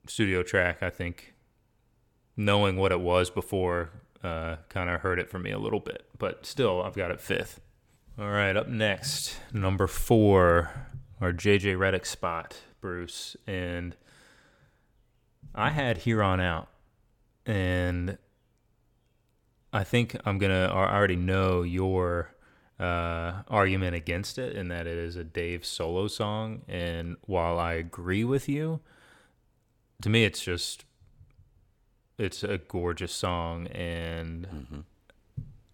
studio track, I think knowing what it was before uh, kind of heard it for me a little bit. But still, I've got it fifth. All right, up next, number four, our JJ Reddick spot, Bruce, and I had here on out, and I think I'm gonna. I already know your uh, argument against it in that it is a dave solo song and while i agree with you, to me it's just it's a gorgeous song and